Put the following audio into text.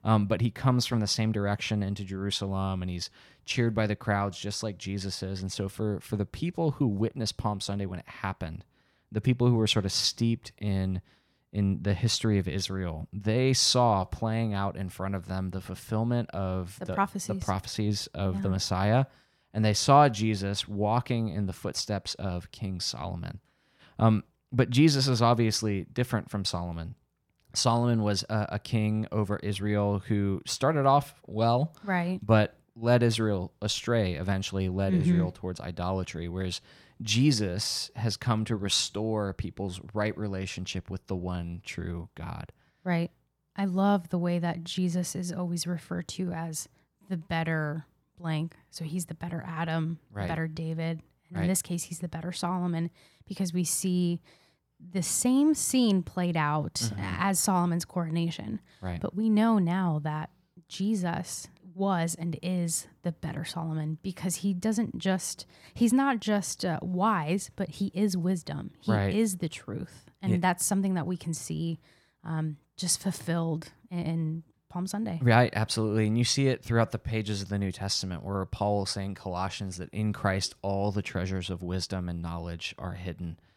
um, but he comes from the same direction into Jerusalem, and he's cheered by the crowds just like Jesus is. And so, for for the people who witnessed Palm Sunday when it happened, the people who were sort of steeped in in the history of israel they saw playing out in front of them the fulfillment of the, the, prophecies. the prophecies of yeah. the messiah and they saw jesus walking in the footsteps of king solomon um, but jesus is obviously different from solomon solomon was a, a king over israel who started off well right but led israel astray eventually led mm-hmm. israel towards idolatry whereas Jesus has come to restore people's right relationship with the one true God. Right. I love the way that Jesus is always referred to as the better blank. So he's the better Adam, right. the better David. And right. In this case, he's the better Solomon, because we see the same scene played out mm-hmm. as Solomon's coronation. Right. But we know now that Jesus. Was and is the better Solomon because he doesn't just, he's not just uh, wise, but he is wisdom. He right. is the truth. And yeah. that's something that we can see um, just fulfilled in Palm Sunday. Right, absolutely. And you see it throughout the pages of the New Testament where Paul is saying, Colossians, that in Christ all the treasures of wisdom and knowledge are hidden.